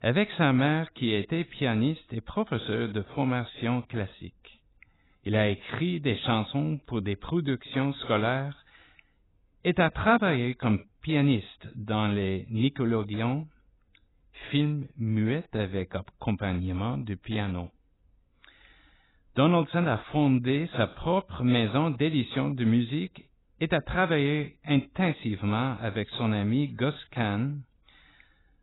avec sa mère qui était pianiste et professeur de formation classique. Il a écrit des chansons pour des productions scolaires est à travailler comme pianiste dans les Nickelodeon, films muets avec accompagnement de piano. Donaldson a fondé sa propre maison d'édition de musique et a travaillé intensivement avec son ami Gus Kahn